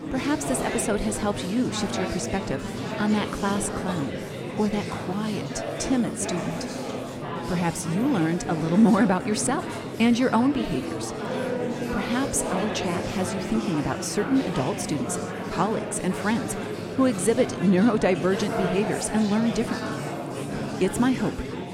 Perhaps this episode has helped you shift your perspective on that class clown or that quiet, timid student. Perhaps you learned a little more about yourself and your own behaviors. Perhaps our chat has you thinking about certain adult students, colleagues and friends who exhibit neurodivergent behaviors and learn differently. It's my hope